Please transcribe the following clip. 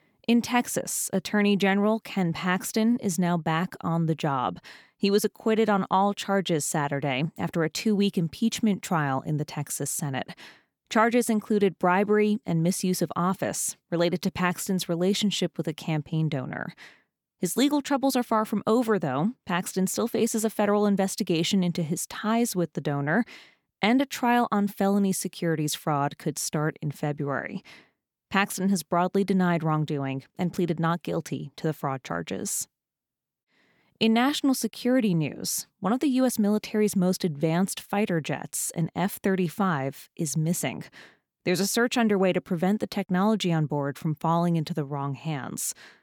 In Texas, Attorney General Ken Paxton is now back on the job. He was acquitted on all charges Saturday after a two week impeachment trial in the Texas Senate. Charges included bribery and misuse of office related to Paxton's relationship with a campaign donor. His legal troubles are far from over, though. Paxton still faces a federal investigation into his ties with the donor. And a trial on felony securities fraud could start in February. Paxton has broadly denied wrongdoing and pleaded not guilty to the fraud charges. In national security news, one of the U.S. military's most advanced fighter jets, an F 35, is missing. There's a search underway to prevent the technology on board from falling into the wrong hands.